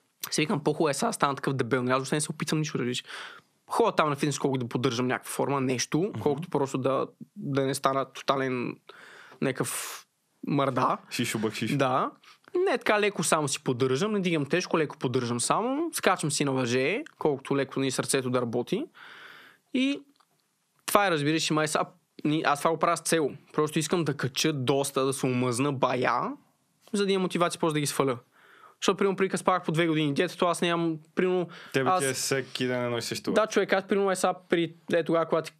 Се викам по-хубаво е сега, стана такъв дебел. Нали, аз въобще не се опитвам нищо да Хода там на фитнес, колкото да поддържам някаква форма, нещо, mm-hmm. колкото просто да, да не стана тотален някакъв мърда. Шишо бък шишу. Да. Не, така леко само си поддържам, не дигам тежко, леко поддържам само, скачам си на въже, колкото леко ни сърцето да работи. И това е, разбираш, и май са, аз това го правя с цел. Просто искам да кача доста, да се омъзна бая, за да имам мотивация просто да ги сваля. Защото при Мприка спах по две години. Детето аз нямам прино. Тебе аз... е всеки ден едно и също. Да, човек, аз прино е при... етога, когато ти